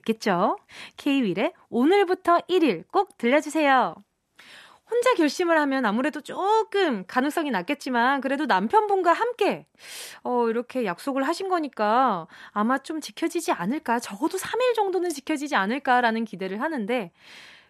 케이윌의 오늘부터 1일 꼭 들려 주세요. 혼자 결심을 하면 아무래도 조금 가능성이 낮겠지만 그래도 남편분과 함께 어 이렇게 약속을 하신 거니까 아마 좀 지켜지지 않을까? 적어도 3일 정도는 지켜지지 않을까라는 기대를 하는데